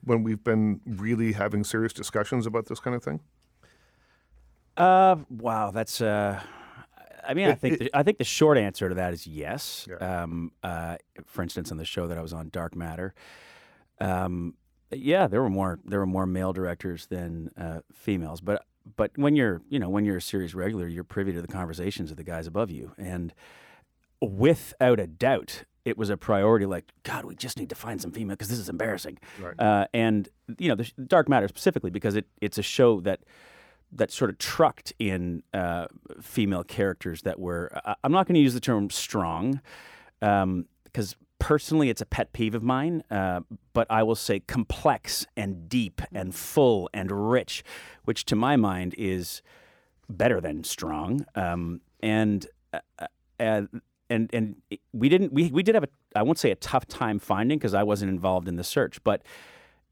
when we've been really having serious discussions about this kind of thing? Uh, wow, that's. Uh, I mean, it, I think it, the, I think the short answer to that is yes. Yeah. Um, uh, for instance, on the show that I was on, Dark Matter, um, yeah, there were more there were more male directors than uh, females, but. But when you're, you know, when you're a series regular, you're privy to the conversations of the guys above you, and without a doubt, it was a priority. Like, God, we just need to find some female because this is embarrassing, right. uh, and you know, the sh- Dark Matter specifically because it it's a show that that sort of trucked in uh, female characters that were. I- I'm not going to use the term strong, because. Um, Personally, it's a pet peeve of mine, uh, but I will say complex and deep and full and rich, which to my mind is better than strong. Um, and uh, and and we didn't we, we did have a I won't say a tough time finding because I wasn't involved in the search, but